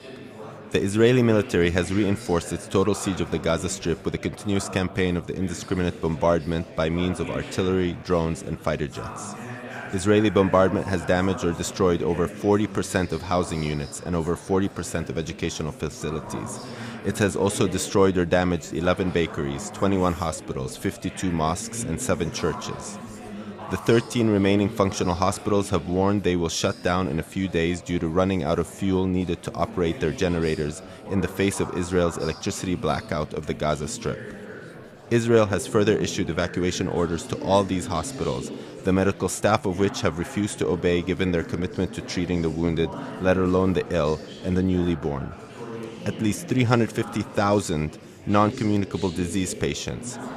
The Israeli military has reinforced its total siege of the Gaza Strip with a continuous campaign of the indiscriminate bombardment by means of artillery, drones and fighter jets. Israeli bombardment has damaged or destroyed over 40% of housing units and over 40% of educational facilities. It has also destroyed or damaged 11 bakeries, 21 hospitals, 52 mosques, and 7 churches. The 13 remaining functional hospitals have warned they will shut down in a few days due to running out of fuel needed to operate their generators in the face of Israel's electricity blackout of the Gaza Strip. Israel has further issued evacuation orders to all these hospitals, the medical staff of which have refused to obey given their commitment to treating the wounded, let alone the ill, and the newly born. At least 350,000 non communicable disease patients,